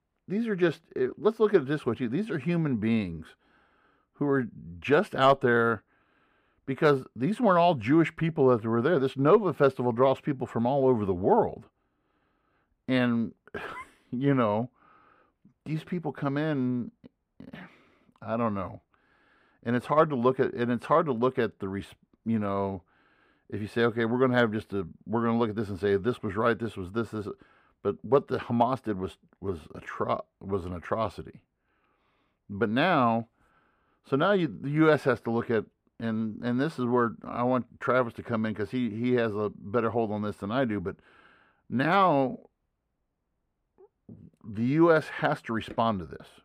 these are just let's look at it this way. These are human beings. Who were just out there, because these weren't all Jewish people that were there. This Nova Festival draws people from all over the world, and you know these people come in. I don't know, and it's hard to look at, and it's hard to look at the res. You know, if you say, okay, we're going to have just a, we're going to look at this and say this was right, this was this is, but what the Hamas did was was a atro- was an atrocity, but now. So now you, the US has to look at and, and this is where I want Travis to come in cuz he, he has a better hold on this than I do but now the US has to respond to this